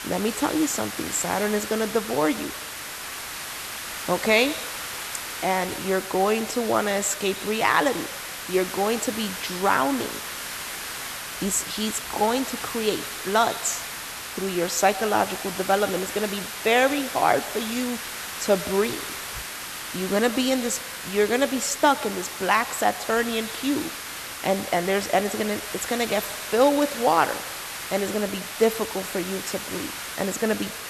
let me tell you something: Saturn is gonna devour you. Okay, and you're going to want to escape reality. You're going to be drowning. He's he's going to create floods through your psychological development. It's gonna be very hard for you to breathe. You're gonna be in this you're going to be stuck in this black saturnian cube and and there's and it's going to it's going to get filled with water and it's going to be difficult for you to breathe and it's going to be